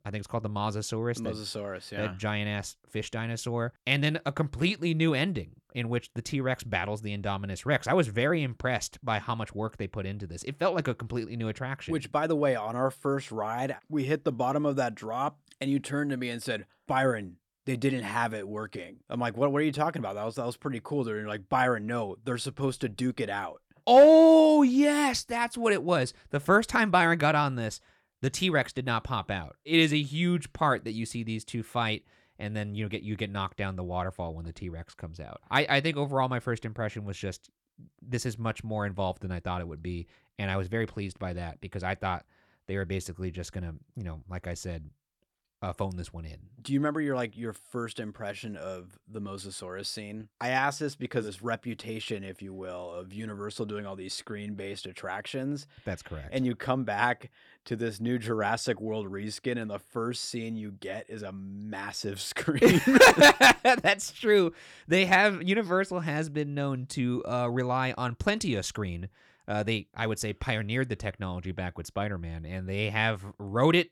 I think it's called the Mosasaurus, the Mosasaurus, that, yeah, that giant ass fish dinosaur, and then a completely new ending in which the T Rex battles the Indominus Rex. I was very impressed by how much work they put into this. It felt like a completely new attraction. Which, by the way, on our first ride, we hit the bottom of that drop, and you turned to me and said, "Byron, they didn't have it working." I'm like, "What? What are you talking about? That was that was pretty cool." you are like, "Byron, no, they're supposed to duke it out." Oh yes, that's what it was. The first time Byron got on this, the T Rex did not pop out. It is a huge part that you see these two fight and then you get you get knocked down the waterfall when the T Rex comes out. I, I think overall my first impression was just this is much more involved than I thought it would be. And I was very pleased by that because I thought they were basically just gonna, you know, like I said, uh, phone this one in. Do you remember your like your first impression of the Mosasaurus scene? I ask this because it's reputation, if you will, of Universal doing all these screen-based attractions. That's correct. And you come back to this new Jurassic World reskin and the first scene you get is a massive screen. That's true. They have Universal has been known to uh rely on plenty of screen. Uh they I would say pioneered the technology back with Spider-Man and they have wrote it